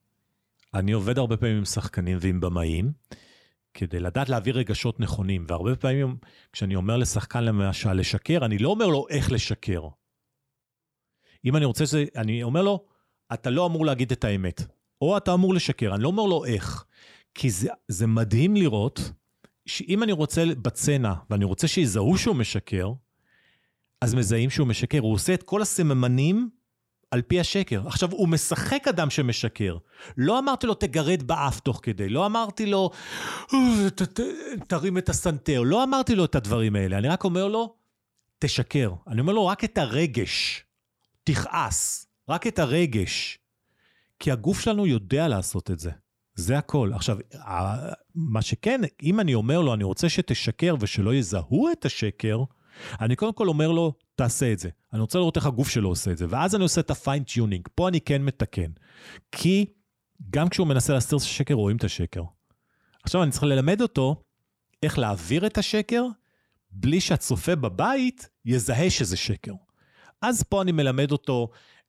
אני עובד הרבה פעמים עם שחקנים ועם במאים, כדי לדעת להעביר רגשות נכונים, והרבה פעמים כשאני אומר לשחקן למשל לשקר, אני לא אומר לו איך לשקר. אם אני רוצה שזה... אני אומר לו, אתה לא אמור להגיד את האמת, או אתה אמור לשקר, אני לא אומר לו איך. כי זה, זה מדהים לראות, שאם אני רוצה בצנע, ואני רוצה שיזהו שהוא משקר, אז מזהים שהוא משקר. הוא עושה את כל הסממנים על פי השקר. עכשיו, הוא משחק אדם שמשקר. לא אמרתי לו, תגרד באף תוך כדי. לא אמרתי לו, ת, ת, ת, תרים את הסנטר. לא אמרתי לו את הדברים האלה, אני רק אומר לו, תשקר. אני אומר לו, רק את הרגש. תכעס, רק את הרגש, כי הגוף שלנו יודע לעשות את זה, זה הכל. עכשיו, מה שכן, אם אני אומר לו, אני רוצה שתשקר ושלא יזהו את השקר, אני קודם כל אומר לו, תעשה את זה. אני רוצה לראות איך הגוף שלו עושה את זה, ואז אני עושה את הפיינטיונינג, פה אני כן מתקן. כי גם כשהוא מנסה להסתיר שקר, רואים את השקר. עכשיו, אני צריך ללמד אותו איך להעביר את השקר בלי שהצופה בבית יזהה שזה שקר. אז פה אני מלמד אותו